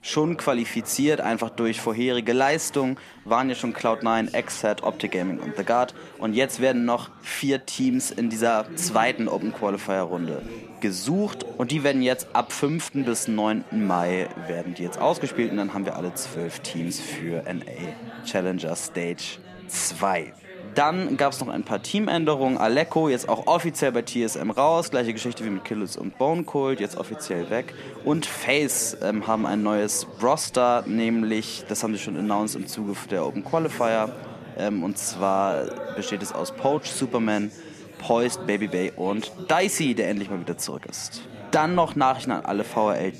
schon qualifiziert, einfach durch vorherige Leistung waren ja schon Cloud9, X-Hat, Optic Gaming und The Guard und jetzt werden noch vier Teams in dieser zweiten Open Qualifier Runde gesucht und die werden jetzt ab 5. bis 9. Mai werden die jetzt ausgespielt und dann haben wir alle 12 Teams für NA Challenger Stage 2. Dann gab es noch ein paar Teamänderungen. Aleko jetzt auch offiziell bei TSM raus. Gleiche Geschichte wie mit Killers und Bone Cold, jetzt offiziell weg. Und FaZe ähm, haben ein neues Roster, nämlich das haben sie schon announced im Zuge der Open Qualifier. Ähm, und zwar besteht es aus Poach, Superman. Poist, Baby Bay und Dicey, der endlich mal wieder zurück ist. Dann noch nachrichten an alle vrl